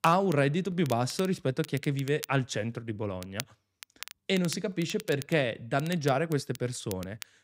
ha un reddito più basso rispetto a chi è che vive al centro di Bologna e non si capisce perché danneggiare queste persone